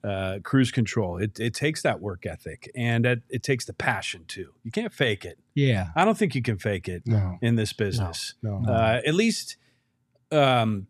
cruise control. It, it takes that work ethic and that it, it takes the passion too. You can't fake it. Yeah. I don't think you can fake it no. in this business. No. No. uh, no. at least, um,